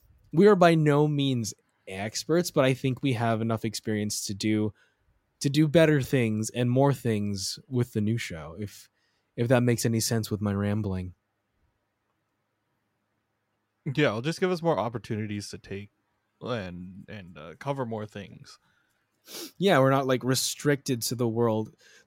we are by no means experts, but I think we have enough experience to do to do better things and more things with the new show. If if that makes any sense with my rambling yeah it will just give us more opportunities to take and and uh, cover more things yeah we're not like restricted to the world